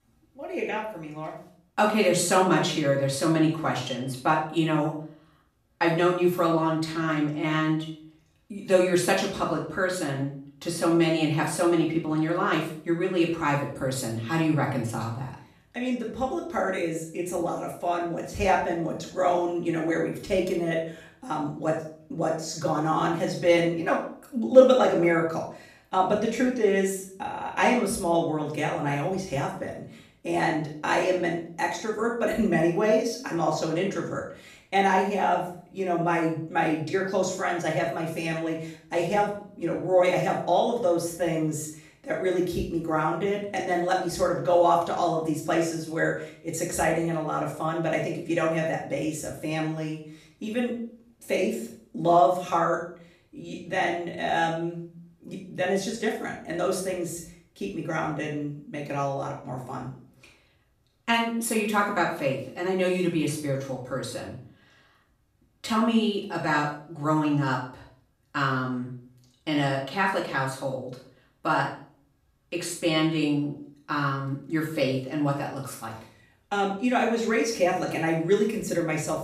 What do you got for me, Lor? okay there's so much here there's so many questions but you know i've known you for a long time and though you're such a public person to so many and have so many people in your life you're really a private person how do you reconcile that i mean the public part is it's a lot of fun what's happened what's grown you know where we've taken it um, what's what's gone on has been you know a little bit like a miracle um, but the truth is uh, i am a small world gal and i always have been and i am an extrovert but in many ways i'm also an introvert and i have you know my my dear close friends i have my family i have you know roy i have all of those things that really keep me grounded and then let me sort of go off to all of these places where it's exciting and a lot of fun but i think if you don't have that base of family even faith love heart then um, then it's just different and those things keep me grounded and make it all a lot more fun and so you talk about faith, and I know you to be a spiritual person. Tell me about growing up um, in a Catholic household, but expanding um, your faith and what that looks like. Um, you know, I was raised Catholic, and I really consider myself